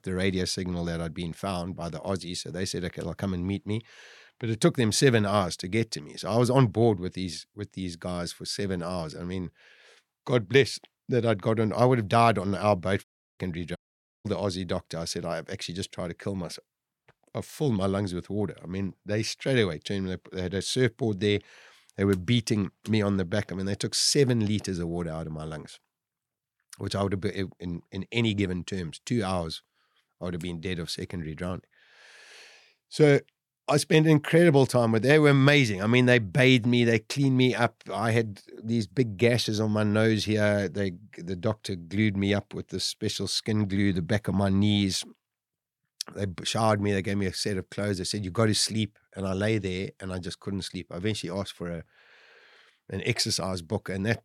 the radio signal that I'd been found by the Aussie. So they said, "Okay, I'll come and meet me." But it took them seven hours to get to me. So I was on board with these with these guys for seven hours. I mean, God bless that I'd gotten. I would have died on our boat from secondary drowning. told the Aussie doctor. I said, "I have actually just tried to kill myself." I filled my lungs with water. I mean, they straight away turned, they had a surfboard there. They were beating me on the back. I mean, they took seven liters of water out of my lungs, which I would have been, in, in any given terms, two hours, I would have been dead of secondary drowning. So I spent incredible time with them. They were amazing. I mean, they bathed me, they cleaned me up. I had these big gashes on my nose here. They The doctor glued me up with this special skin glue, the back of my knees. They showered me. They gave me a set of clothes. They said, "You got to sleep." And I lay there, and I just couldn't sleep. I eventually asked for a, an exercise book, and that